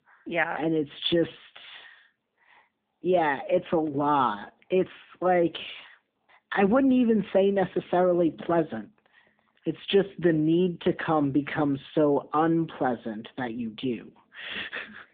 Yeah. And it's just yeah, it's a lot. It's like I wouldn't even say necessarily pleasant. It's just the need to come becomes so unpleasant that you do.